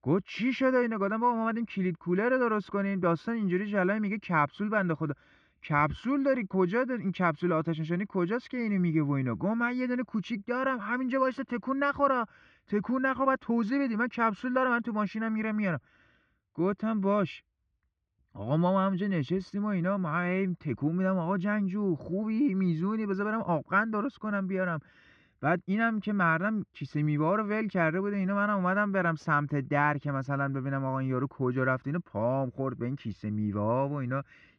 گو چی شده اینا گفتم بابا ما اومدیم کلید کولر درست کنیم داستان اینجوری جلای میگه کپسول بنده خدا کپسول داری کجا داری؟ این کپسول آتش نشانی کجاست که اینو میگه و اینو گو من یه دونه کوچیک دارم همینجا باشه تکون نخورم تکون نخوا بعد توضیح بدیم من کپسول دارم من تو ماشینم میرم میارم گفتم باش آقا ما همجا نشستیم و اینا ما تکون میدم آقا جنگجو خوبی میزونی بذار برم آقا درست کنم بیارم بعد اینم که مردم کیسه میوه رو ول کرده بوده اینو منم اومدم برم سمت در که مثلا ببینم آقا این یارو کجا رفت اینو پام خورد به این کیسه میوه و اینا